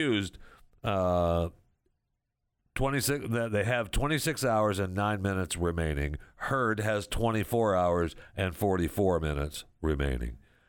used. Uh, Twenty six they have twenty six hours and nine minutes remaining. Heard has twenty four hours and forty four minutes remaining.